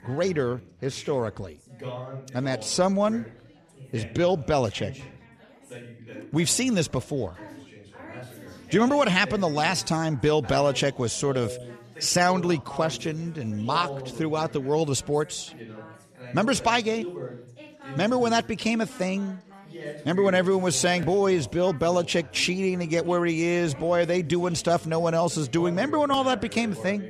greater historically. And that someone is Bill Belichick. We've seen this before. Do you remember what happened the last time Bill Belichick was sort of soundly questioned and mocked throughout the world of sports? Remember Spygate? Remember when that became a thing? Remember when everyone was saying, boy, is Bill Belichick cheating to get where he is? Boy, are they doing stuff no one else is doing? Remember when all that became a thing?